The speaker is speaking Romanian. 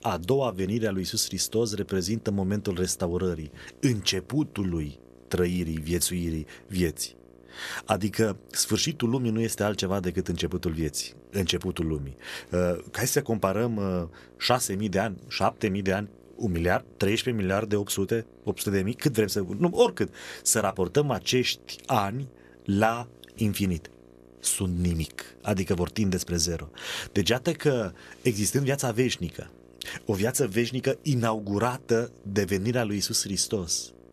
a doua venire a lui Iisus Hristos reprezintă momentul restaurării, începutului trăirii, viețuirii, vieții. Adică sfârșitul lumii nu este altceva decât începutul vieții, începutul lumii. Uh, hai să comparăm șase uh, mii de ani, șapte mii de ani un miliar, miliard, 13 miliarde, 800, 800 de mii, cât vrem să... Nu, oricât. Să raportăm acești ani la infinit. Sunt nimic. Adică vor timp despre zero. Deci iată că existând viața veșnică, o viață veșnică inaugurată de venirea lui Isus Hristos,